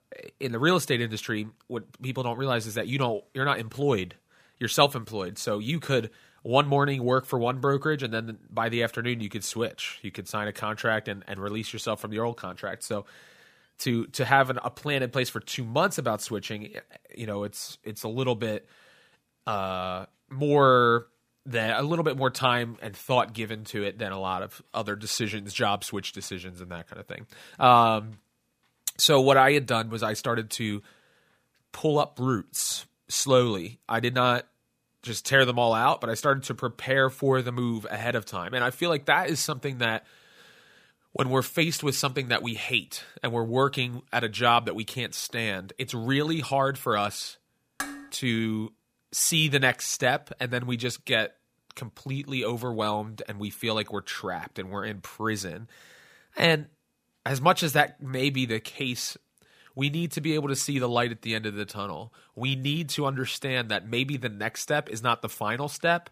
in the real estate industry, what people don't realize is that you don't—you're not employed; you're self-employed. So you could one morning work for one brokerage and then by the afternoon you could switch you could sign a contract and, and release yourself from your old contract so to, to have an, a plan in place for two months about switching you know it's it's a little bit uh, more than a little bit more time and thought given to it than a lot of other decisions job switch decisions and that kind of thing um, so what i had done was i started to pull up roots slowly i did not just tear them all out, but I started to prepare for the move ahead of time. And I feel like that is something that when we're faced with something that we hate and we're working at a job that we can't stand, it's really hard for us to see the next step. And then we just get completely overwhelmed and we feel like we're trapped and we're in prison. And as much as that may be the case, we need to be able to see the light at the end of the tunnel. We need to understand that maybe the next step is not the final step,